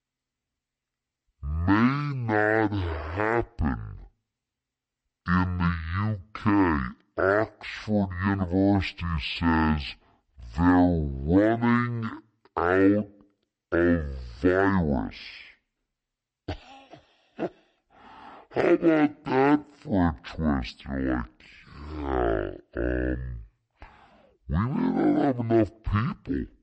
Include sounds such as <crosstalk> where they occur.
may not happen in the UK. Oxford University says they're running out of virus. <laughs> How about that for a twist? They're like, "Yeah, um we may not have enough people